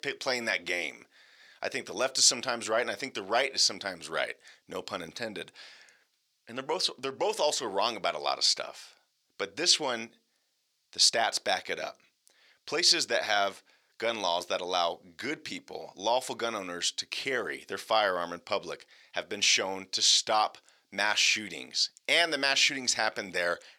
p- playing that game. I think the left is sometimes right, and I think the right is sometimes right. No pun intended. And they're both, they're both also wrong about a lot of stuff. But this one, the stats back it up. Places that have gun laws that allow good people, lawful gun owners, to carry their firearm in public have been shown to stop mass shootings. And the mass shootings happen there